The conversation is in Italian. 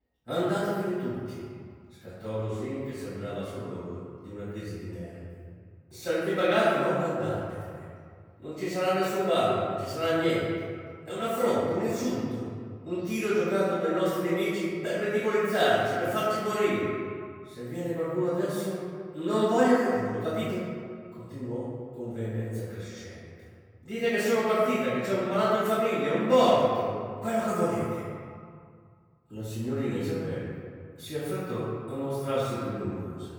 Andatevene tutti!» Scattò Rosin che sembrava sull'orlo di una crisi di nervi. «Sarete pagati, ma ora andatevene! Non ci sarà nessun ballo, non ci sarà niente. È un affronto, un insulto, un tiro giocato dai nostri nemici per ridicolizzarci, per farci morire!» Se viene qualcuno adesso, non voglio vederlo, capito? Continuò con veemenza crescente. Dite che sono partita, che c'è un malato in famiglia, un morto. Quello che volete. La signorina Isabel si affrettò a mostrarsi premurosa.